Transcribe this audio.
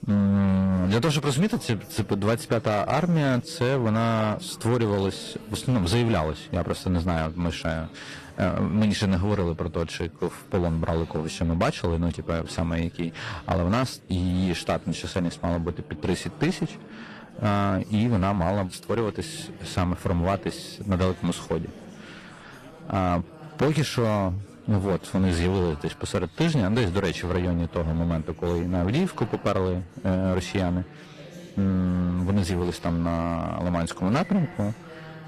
для того, щоб розуміти, 25-та армія це вона створювалась, в основному, заявлялась. Я просто не знаю, мені ми ще, ми ще не говорили про те, чи в полон брали когось, що ми бачили, ну, типу, саме який. але в нас її штатна чисельність мала бути під 30 тисяч. І вона мала б створюватись, саме формуватись на Далекому Сході. Поки що, ну от вони з'явилися десь посеред тижня. Десь, до речі, в районі того моменту, коли на Авдіївку поперли росіяни. Вони з'явились там на Лиманському напрямку.